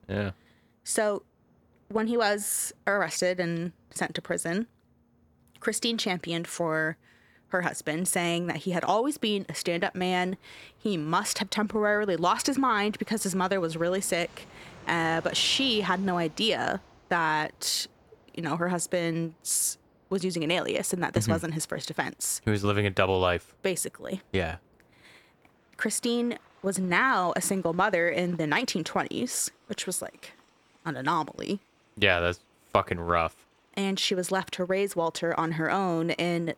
So, when he was arrested and sent to prison. Christine championed for her husband, saying that he had always been a stand up man. He must have temporarily lost his mind because his mother was really sick. Uh, but she had no idea that, you know, her husband was using an alias and that this mm-hmm. wasn't his first offense. He was living a double life. Basically. Yeah. Christine was now a single mother in the 1920s, which was like an anomaly. Yeah, that's fucking rough. And she was left to raise Walter on her own in